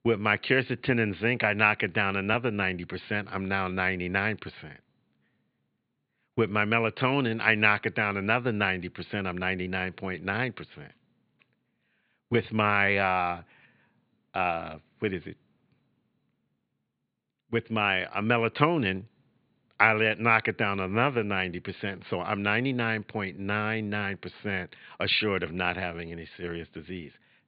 With my quercetin and zinc, I knock it down another 90%. I'm now 99%. With my melatonin, I knock it down another 90%. I'm 99.9%. With my, uh, uh, what is it? With my uh, melatonin, I let knock it down another 90%. So I'm 99.99% assured of not having any serious disease.